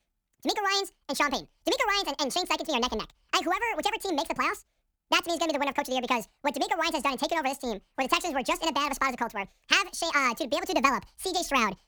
Tamika Ryans and Sean Payton. Tamika Ryans and, and Shane Sikin, to me, are neck and neck. I think whoever, whichever team makes the playoffs, that to me is going to be the winner of Coach of the Year because what D'Amico Ryan has done and taken over this team, where the Texans were just in a bad of a spot as the Colts were, have uh, to be able to develop CJ Stroud